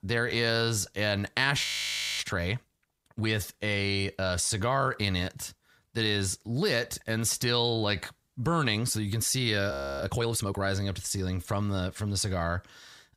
there is an ashtray with a, a cigar in it. That is lit and still like burning, so you can see a, a coil of smoke rising up to the ceiling from the from the cigar.